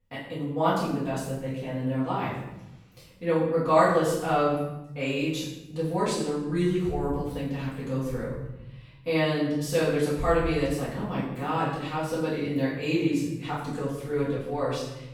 and wanting the best that they can in their life. You know, regardless of age, divorce is a really horrible thing to have to go through. And so there's a part of me that's like, Oh my God, to have somebody in their eighties have to go through a divorce